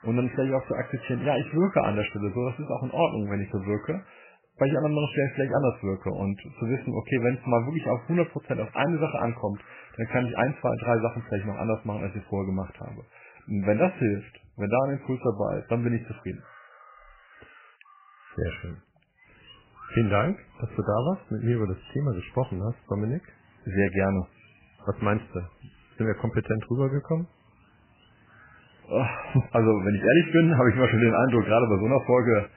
Und dann vielleicht auch zu akzeptieren, ja, ich wirke an der Stelle so, das ist auch in Ordnung, wenn ich so wirke. Weil ich an anderen Stellen vielleicht anders wirke und zu wissen, okay, wenn es mal wirklich auf 100 Prozent auf eine Sache ankommt, dann kann ich ein, zwei, drei Sachen vielleicht noch anders machen, als ich vorher gemacht habe. Und wenn das hilft, wenn da ein Impuls dabei ist, dann bin ich zufrieden. Sehr schön. Vielen Dank, dass du da warst, mit mir über das Thema gesprochen hast, Dominik. Sehr gerne. Was meinst du? Sind wir kompetent rübergekommen? Also, wenn ich ehrlich bin, habe ich mal schon den Eindruck, gerade bei so einer Folge,